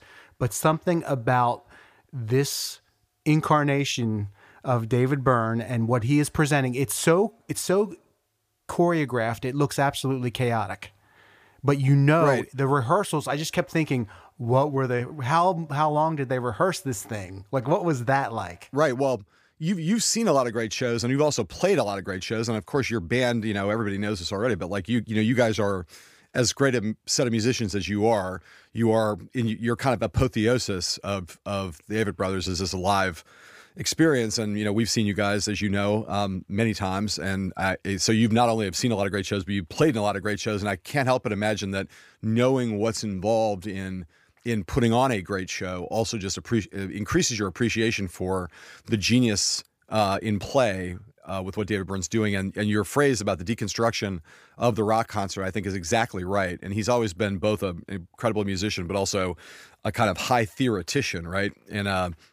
but something about this incarnation of David Byrne and what he is presenting—it's so—it's so choreographed. It looks absolutely chaotic but you know right. the rehearsals i just kept thinking what were they how how long did they rehearse this thing like what was that like right well you've, you've seen a lot of great shows and you've also played a lot of great shows and of course your band you know everybody knows this already but like you you know you guys are as great a set of musicians as you are you are in your kind of apotheosis of of the avid brothers is this alive experience. And, you know, we've seen you guys, as you know, um, many times. And I, so you've not only have seen a lot of great shows, but you've played in a lot of great shows. And I can't help but imagine that knowing what's involved in, in putting on a great show also just appreci- increases your appreciation for the genius uh, in play. Uh, with what David Byrne's doing, and and your phrase about the deconstruction of the rock concert, I think is exactly right. And he's always been both an incredible musician, but also a kind of high theoretician, right, and